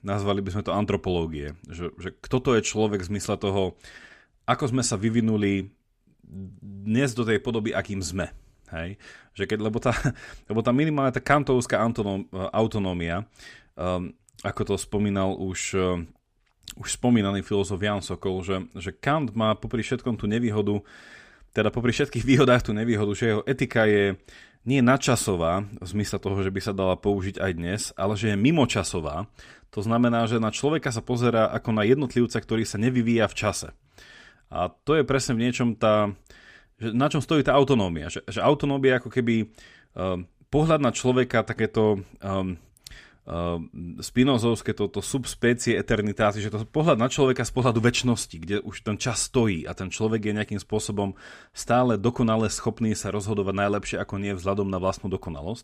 nazvali by sme to, antropológie. Že, že kto to je človek v zmysle toho, ako sme sa vyvinuli dnes do tej podoby, akým sme. Hej? Že keď, lebo, tá, lebo tá minimálne tá kantovská autonómia, ako to spomínal už, už spomínaný filozof Jan Sokol, že, že Kant má popri všetkom tú nevýhodu teda popri všetkých výhodách tú nevýhodu, že jeho etika je nie načasová, v zmysle toho, že by sa dala použiť aj dnes, ale že je mimočasová. To znamená, že na človeka sa pozera ako na jednotlivca, ktorý sa nevyvíja v čase. A to je presne v niečom, tá, že na čom stojí tá autonómia. Že, že autonómia je ako keby pohľad na človeka takéto... Um, Spinozovské toto subspécie eternitácie, že to pohľad na človeka z pohľadu väčšnosti, kde už ten čas stojí a ten človek je nejakým spôsobom stále dokonale schopný sa rozhodovať najlepšie ako nie vzhľadom na vlastnú